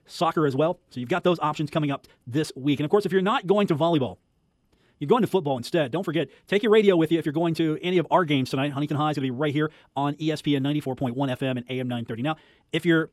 soccer as well. So you've got those options coming up this week. And of course, if you're not going to volleyball, you're going to football instead. Don't forget, take your radio with you if you're going to any of our games tonight. Huntington High is going to be right here on ESPN 94.1 FM and AM 930. Now, if you're